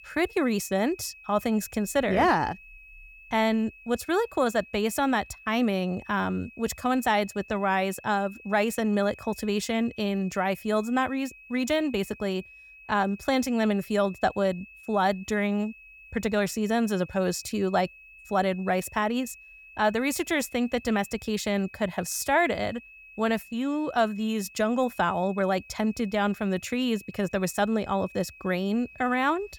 pretty recent, all things considered. Yeah. And what's really cool is that based on that timing, um, which coincides with the rise of rice and millet cultivation in dry fields in that re- region, basically um, planting them in fields that would flood during particular seasons as opposed to like flooded rice paddies uh, the researchers think that domestication could have started when a few of these jungle fowl were like tented down from the trees because there was suddenly all of this grain around